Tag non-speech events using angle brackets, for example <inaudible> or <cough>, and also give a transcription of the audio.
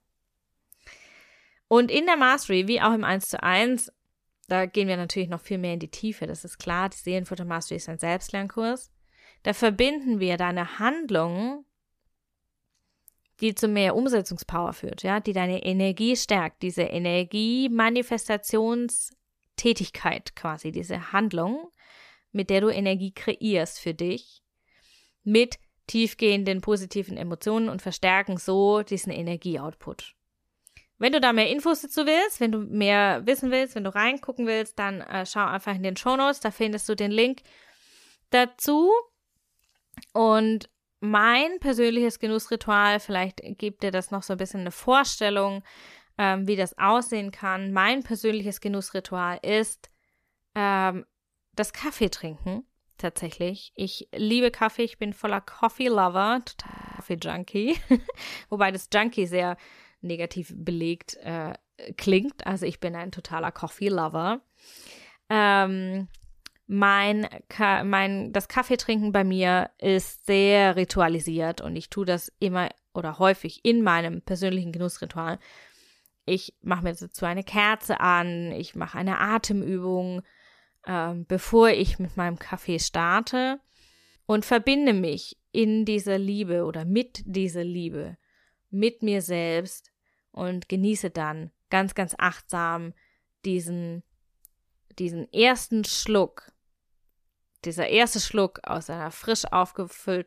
Und in der Mastery, wie auch im 1 zu 1, da gehen wir natürlich noch viel mehr in die Tiefe. Das ist klar. Die Seelenfutter Mastery ist ein Selbstlernkurs. Da verbinden wir deine Handlung, die zu mehr Umsetzungspower führt, ja, die deine Energie stärkt, diese Energiemanifestationstätigkeit quasi, diese Handlung, mit der du Energie kreierst für dich, mit tiefgehenden positiven Emotionen und verstärken so diesen Energieoutput. Wenn du da mehr Infos dazu willst, wenn du mehr wissen willst, wenn du reingucken willst, dann äh, schau einfach in den Shownotes, da findest du den Link dazu. Und mein persönliches Genussritual, vielleicht gibt dir das noch so ein bisschen eine Vorstellung, ähm, wie das aussehen kann. Mein persönliches Genussritual ist ähm, das Kaffee trinken. Tatsächlich, ich liebe Kaffee. Ich bin voller Coffee Lover, totaler Kaffee Junkie, <laughs> wobei das Junkie sehr negativ belegt äh, klingt. Also ich bin ein totaler Coffee Lover. Ähm, mein Ka- mein, das Kaffeetrinken bei mir ist sehr ritualisiert und ich tue das immer oder häufig in meinem persönlichen Genussritual. Ich mache mir dazu eine Kerze an, ich mache eine Atemübung, äh, bevor ich mit meinem Kaffee starte und verbinde mich in dieser Liebe oder mit dieser Liebe, mit mir selbst und genieße dann ganz, ganz achtsam diesen, diesen ersten Schluck, dieser erste Schluck aus einer frisch